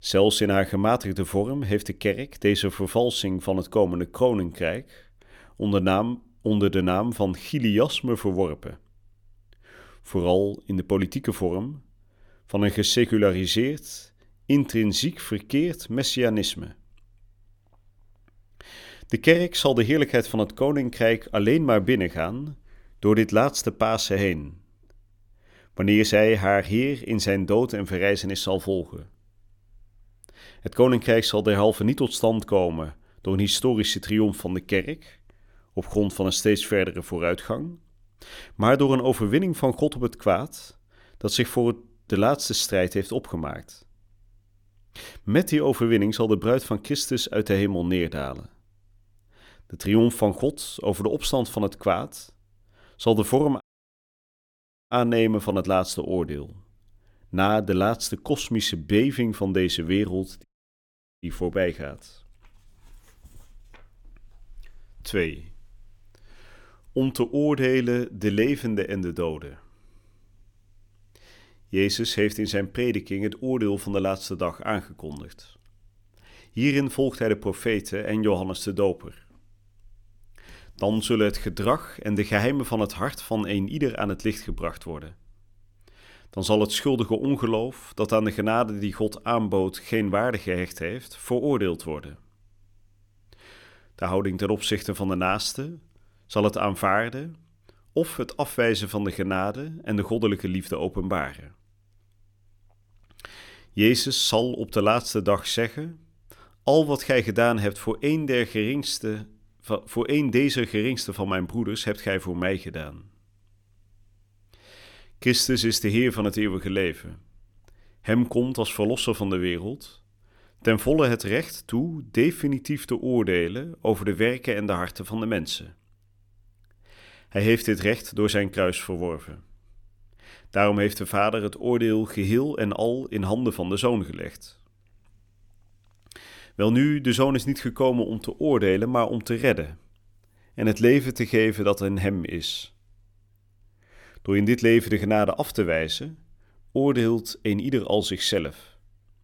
Zelfs in haar gematigde vorm heeft de kerk deze vervalsing van het komende koninkrijk onder de naam van Giliasme verworpen. Vooral in de politieke vorm van een geseculariseerd, intrinsiek verkeerd messianisme. De kerk zal de heerlijkheid van het koninkrijk alleen maar binnengaan door dit laatste Pasen heen wanneer zij haar heer in zijn dood en verrijzenis zal volgen. Het koninkrijk zal derhalve niet tot stand komen door een historische triomf van de kerk, op grond van een steeds verdere vooruitgang, maar door een overwinning van God op het kwaad dat zich voor de laatste strijd heeft opgemaakt. Met die overwinning zal de bruid van Christus uit de hemel neerdalen. De triomf van God over de opstand van het kwaad zal de vorm aannemen van het laatste oordeel na de laatste kosmische beving van deze wereld die voorbij gaat. 2. Om te oordelen de levende en de doden. Jezus heeft in zijn prediking het oordeel van de laatste dag aangekondigd. Hierin volgt hij de profeten en Johannes de Doper. Dan zullen het gedrag en de geheimen van het hart van een ieder aan het licht gebracht worden dan zal het schuldige ongeloof dat aan de genade die God aanbood geen waarde gehecht heeft, veroordeeld worden. De houding ten opzichte van de naaste zal het aanvaarden of het afwijzen van de genade en de goddelijke liefde openbaren. Jezus zal op de laatste dag zeggen, al wat gij gedaan hebt voor een, der geringste, voor een deze geringste van mijn broeders, hebt gij voor mij gedaan. Christus is de Heer van het eeuwige leven. Hem komt als Verlosser van de wereld ten volle het recht toe definitief te oordelen over de werken en de harten van de mensen. Hij heeft dit recht door zijn kruis verworven. Daarom heeft de Vader het oordeel geheel en al in handen van de Zoon gelegd. Wel nu, de Zoon is niet gekomen om te oordelen, maar om te redden en het leven te geven dat in hem is. Door in dit leven de genade af te wijzen, oordeelt een ieder al zichzelf,